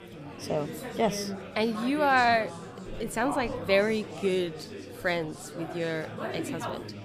So yes, and you are—it sounds like very good friends with your ex-husband.